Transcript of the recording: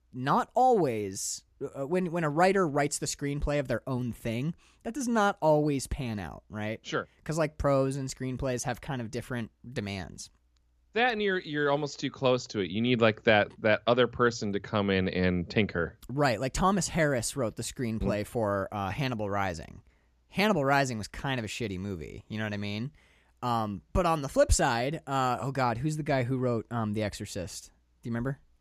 Not always uh, when when a writer writes the screenplay of their own thing, that does not always pan out, right? Sure. Cuz like prose and screenplays have kind of different demands. That and you're, you're almost too close to it. You need, like, that that other person to come in and tinker. Right. Like, Thomas Harris wrote the screenplay mm-hmm. for uh, Hannibal Rising. Hannibal Rising was kind of a shitty movie. You know what I mean? Um, but on the flip side, uh, oh, God, who's the guy who wrote um, The Exorcist? Do you remember?